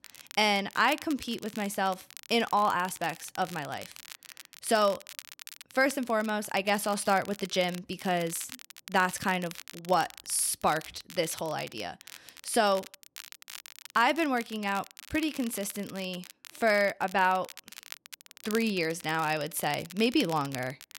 and I compete with myself in all aspects of my life. So, first and foremost i guess i'll start with the gym because that's kind of what sparked this whole idea so i've been working out pretty consistently for about three years now i would say maybe longer